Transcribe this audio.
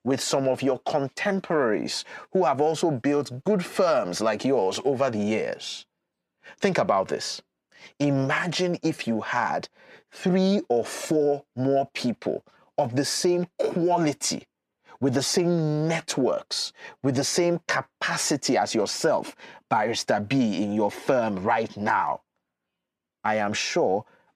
with some of your contemporaries who have also built good firms like yours over the years. Think about this. Imagine if you had three or four more people of the same quality, with the same networks, with the same capacity as yourself, Barrister B, in your firm right now. I am sure